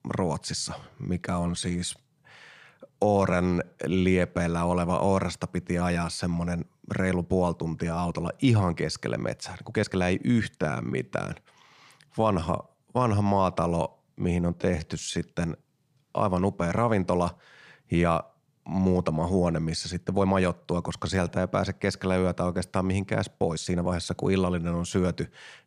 Ruotsissa, mikä on siis Ooren liepeillä oleva. Oorasta piti ajaa semmoinen reilu puoli tuntia autolla ihan keskelle metsään, kun keskellä ei yhtään mitään. vanha, vanha maatalo – mihin on tehty sitten aivan upea ravintola ja muutama huone, missä sitten voi majottua, koska sieltä ei pääse keskellä yötä oikeastaan mihinkään pois. Siinä vaiheessa, kun illallinen on syöty,